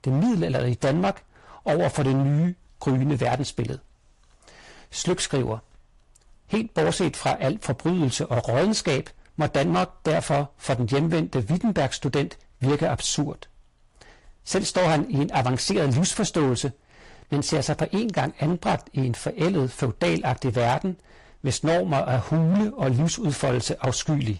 det middelalderlige i Danmark, over for det nye, gryende verdensbillede. Slyk skriver, Helt bortset fra alt forbrydelse og rådenskab, må Danmark derfor for den hjemvendte Wittenberg-student virke absurd. Selv står han i en avanceret livsforståelse, men ser sig på en gang anbragt i en forældet, feudalagtig verden, hvis normer er hule og livsudfoldelse afskyelige.